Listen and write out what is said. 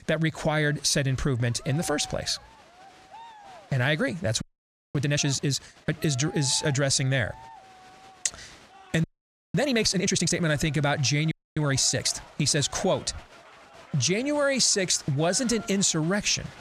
that required said improvement in the first place. And I agree. That's what Dinesh is, is, is, is addressing there. And then he makes an interesting statement, I think, about January 6th. He says, quote, January 6th wasn't an insurrection